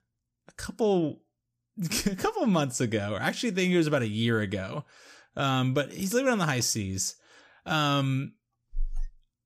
a couple a couple of months ago or actually I think it was about a year ago um but he's living on the high seas um